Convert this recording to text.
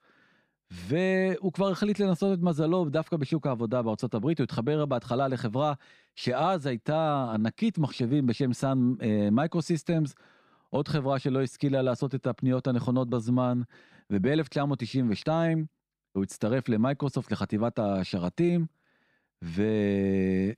והוא כבר החליט לנסות את מזלו דווקא בשוק העבודה בארה״ב הוא התחבר בהתחלה לחברה שאז הייתה ענקית מחשבים בשם סאן מייקרוסיסטמס. עוד חברה שלא השכילה לעשות את הפניות הנכונות בזמן וב-1992 הוא הצטרף למייקרוסופט לחטיבת השרתים.